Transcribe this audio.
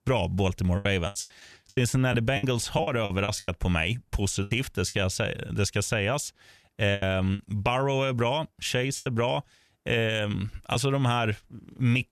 bra, Baltimore Ravens. Så Cincinnati Bengals har överraskat på mig, positivt, det ska, jag, det ska sägas. Ehm, Burrow är bra, Chase är bra. Ehm, alltså de här